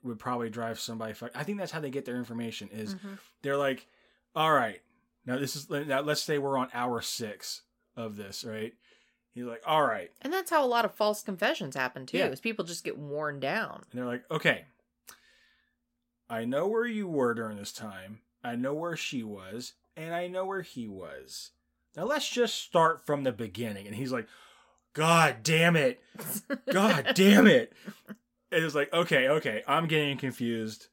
would probably drive somebody. F- I think that's how they get their information is mm-hmm. they're like, all right, now this is, now let's say we're on hour six of this, right? He's like, all right. And that's how a lot of false confessions happen too, yeah. is people just get worn down. And they're like, okay, I know where you were during this time, I know where she was, and I know where he was. Now let's just start from the beginning. And he's like, God damn it. God damn it. it was like, okay, okay, I'm getting confused.